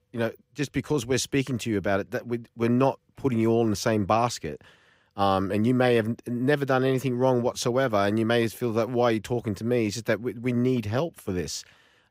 you know just because we're speaking to you about it that we, we're not putting you all in the same basket um, and you may have never done anything wrong whatsoever and you may feel that why are you talking to me Is just that we, we need help for this